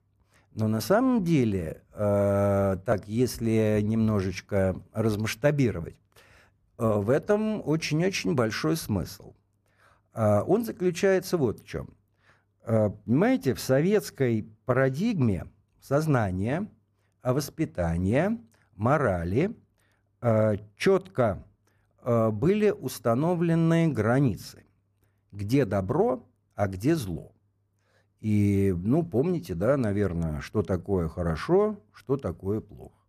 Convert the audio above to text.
Но на самом деле, так если немножечко размасштабировать, в этом очень-очень большой смысл. Он заключается вот в чем. Понимаете, в советской парадигме сознание, воспитание, морали – четко были установлены границы, где добро, а где зло. И, ну, помните, да, наверное, что такое хорошо, что такое плохо.